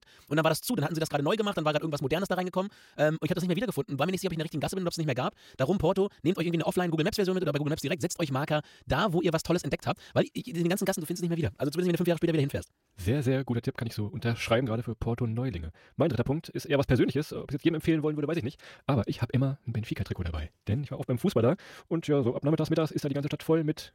und dann war das zu. Dann hatten sie das gerade neu gemacht. Dann war gerade irgendwas Modernes da reingekommen ähm, und ich habe das nicht mehr wiedergefunden. War mir nicht sicher, ob ich in der richtigen Gasse bin und ob es es nicht mehr gab. Darum Porto, nehmt euch irgendwie eine Offline Google Maps Version mit oder bei Google Maps direkt. Setzt euch Marker da, wo ihr was Tolles entdeckt habt, weil in den ganzen Gassen du findest es nicht mehr wieder. Also zumindest nicht wenn du fünf Jahre später wieder hinfährst. Sehr, sehr guter Tipp kann ich so unterschreiben, gerade für Porto Neulinge. Mein dritter Punkt ist eher was Persönliches. Ob ich es jetzt jedem empfehlen wollen würde, weiß ich nicht. Aber ich habe immer ein Benfica-Trikot dabei. Denn ich war oft beim Fußball da. Und ja, so ab Nachmittags, Mittags ist da die ganze Stadt voll mit